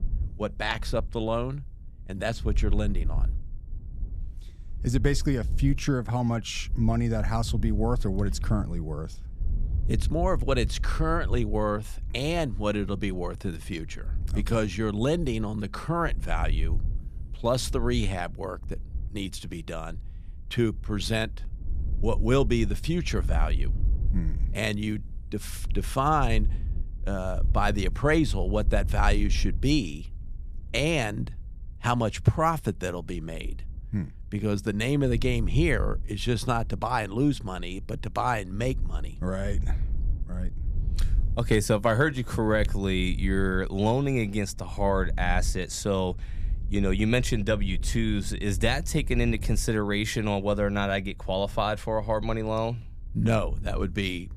what backs up the loan, and that's what you're lending on. Is it basically a future of how much money that house will be worth or what it's currently worth? It's more of what it's currently worth and what it'll be worth in the future okay. because you're lending on the current value plus the rehab work that needs to be done to present what will be the future value. Hmm. And you def- define. Uh, by the appraisal, what that value should be and how much profit that'll be made. Hmm. Because the name of the game here is just not to buy and lose money, but to buy and make money. Right, right. Okay, so if I heard you correctly, you're loaning against a hard asset. So, you know, you mentioned W 2s. Is that taken into consideration on whether or not I get qualified for a hard money loan? No, that would be